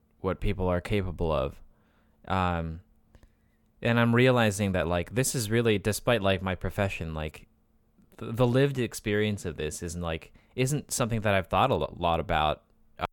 what people are capable of. Um, and I'm realizing that like this is really despite like my profession like th- the lived experience of this isn't like isn't something that I've thought a lot about.